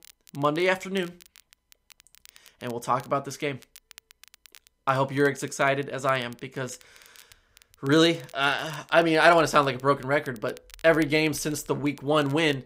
monday afternoon and we'll talk about this game i hope you're as excited as i am because really uh, i mean i don't want to sound like a broken record but every game since the week one win